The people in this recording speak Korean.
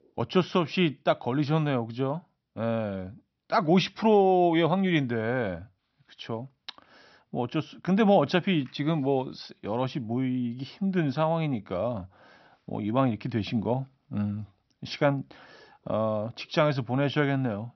어쩔 수 없이 딱 걸리셨네요 그죠? 예딱5 0의 확률인데 그쵸 뭐 어쩔 수 근데 뭐 어차피 지금 뭐여러시 모이기 힘든 상황이니까 뭐이왕 이렇게 되신 거음 시간 어, 직장에서 보내셔야겠네요.